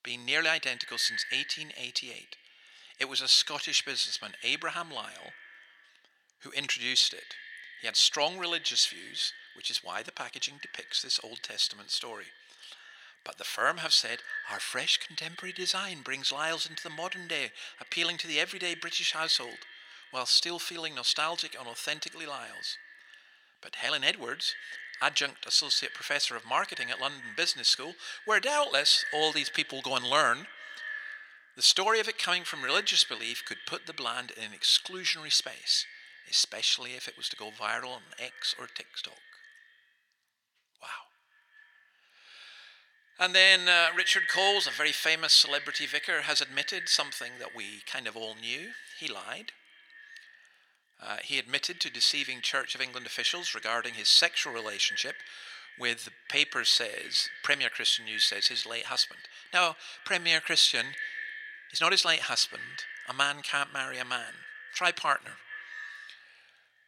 being nearly identical since 1888. It was a Scottish businessman, Abraham Lyle, who introduced it. He had strong religious views, which is why the packaging depicts this Old Testament story. But the firm have said, our fresh contemporary design brings Lyles into the modern day, appealing to the everyday British household. While still feeling nostalgic and authentically Lyles. But Helen Edwards, adjunct associate professor of marketing at London Business School, where doubtless all these people go and learn, the story of it coming from religious belief could put the bland in an exclusionary space, especially if it was to go viral on X or TikTok. Wow. And then uh, Richard Coles, a very famous celebrity vicar, has admitted something that we kind of all knew he lied. Uh, he admitted to deceiving Church of England officials regarding his sexual relationship. With the paper says, Premier Christian News says his late husband. Now, Premier Christian, he's not his late husband. A man can't marry a man. Try partner.